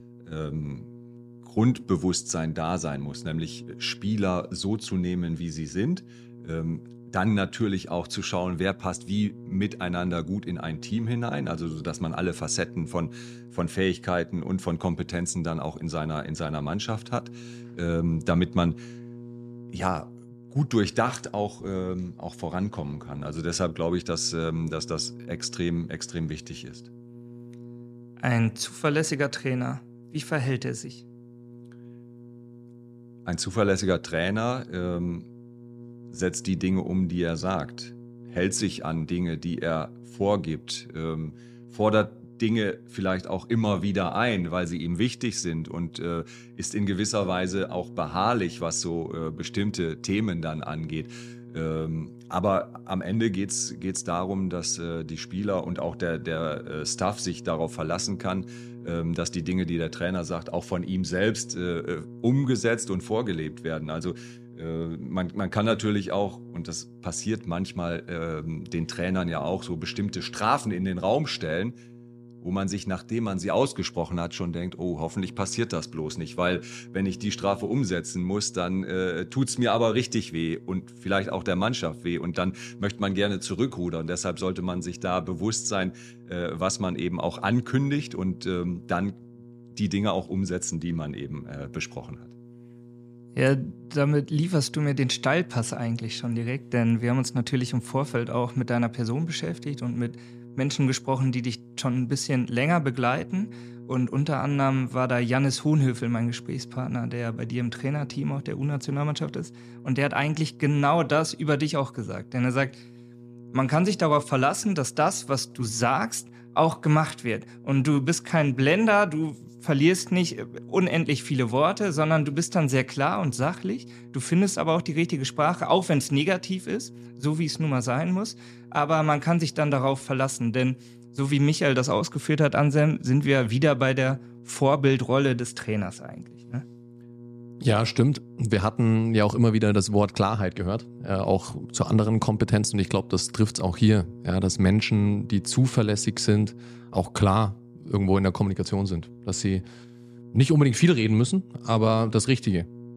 Grundbewusstsein da sein muss, nämlich Spieler so zu nehmen, wie sie sind, dann natürlich auch zu schauen, wer passt wie miteinander gut in ein Team hinein, also dass man alle Facetten von von Fähigkeiten und von Kompetenzen dann auch in seiner in seiner Mannschaft hat, damit man ja gut durchdacht auch, ähm, auch vorankommen kann. Also deshalb glaube ich, dass, ähm, dass das extrem, extrem wichtig ist. Ein zuverlässiger Trainer. Wie verhält er sich? Ein zuverlässiger Trainer ähm, setzt die Dinge um, die er sagt, hält sich an Dinge, die er vorgibt. Ähm, fordert dinge vielleicht auch immer wieder ein weil sie ihm wichtig sind und äh, ist in gewisser weise auch beharrlich was so äh, bestimmte themen dann angeht ähm, aber am ende geht es darum dass äh, die spieler und auch der, der äh, staff sich darauf verlassen kann äh, dass die dinge die der trainer sagt auch von ihm selbst äh, umgesetzt und vorgelebt werden also man, man kann natürlich auch, und das passiert manchmal äh, den Trainern ja auch, so bestimmte Strafen in den Raum stellen, wo man sich, nachdem man sie ausgesprochen hat, schon denkt, oh hoffentlich passiert das bloß nicht, weil wenn ich die Strafe umsetzen muss, dann äh, tut es mir aber richtig weh und vielleicht auch der Mannschaft weh und dann möchte man gerne zurückrudern. Deshalb sollte man sich da bewusst sein, äh, was man eben auch ankündigt und äh, dann die Dinge auch umsetzen, die man eben äh, besprochen hat. Ja, damit lieferst du mir den Stallpass eigentlich schon direkt, denn wir haben uns natürlich im Vorfeld auch mit deiner Person beschäftigt und mit Menschen gesprochen, die dich schon ein bisschen länger begleiten. Und unter anderem war da Janis Hohnhöfel mein Gesprächspartner, der bei dir im Trainerteam auch der UN-Nationalmannschaft ist. Und der hat eigentlich genau das über dich auch gesagt. Denn er sagt, man kann sich darauf verlassen, dass das, was du sagst, auch gemacht wird. Und du bist kein Blender, du verlierst nicht unendlich viele Worte, sondern du bist dann sehr klar und sachlich, du findest aber auch die richtige Sprache, auch wenn es negativ ist, so wie es nun mal sein muss. Aber man kann sich dann darauf verlassen, denn so wie Michael das ausgeführt hat, Anselm, sind wir wieder bei der Vorbildrolle des Trainers eigentlich. Ne? Ja, stimmt. Wir hatten ja auch immer wieder das Wort Klarheit gehört, äh, auch zu anderen Kompetenzen. Und ich glaube, das trifft es auch hier, ja, dass Menschen, die zuverlässig sind, auch klar irgendwo in der Kommunikation sind, dass sie nicht unbedingt viel reden müssen, aber das Richtige